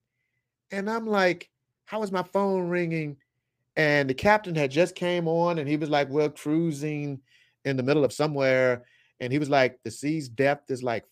and I'm like, "How is my phone ringing?" And the captain had just came on, and he was like, We're cruising in the middle of somewhere. And he was like, The sea's depth is like